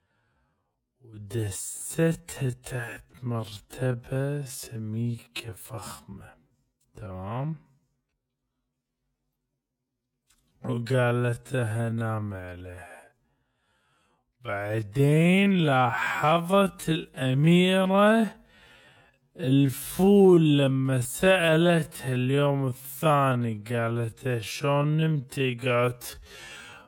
ودستها تحت مرتبة سميكة فخمة تمام وقالت نام عليها بعدين لاحظت الاميره الفول لما سالتها اليوم الثاني قالت شلون نمتي؟ قالت